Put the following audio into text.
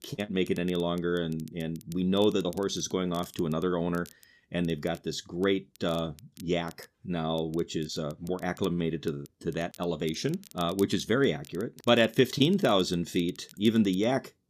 can't make it any longer and and we know that the horse is going off to another owner and they've got this great uh, yak now, which is uh, more acclimated to the, to that elevation, uh, which is very accurate. But at 15,000 feet, even the yak